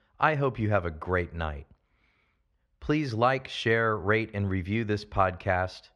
I hope you have a great night. Please like, share, rate, and review this podcast.